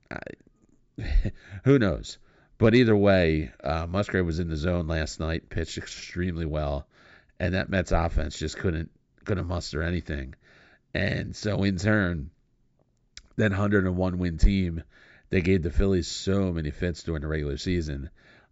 uh, who knows? But either way, uh, Musgrave was in the zone last night, pitched extremely well, and that Mets offense just couldn't couldn't muster anything. And so, in turn, that 101 win team that gave the Phillies so many fits during the regular season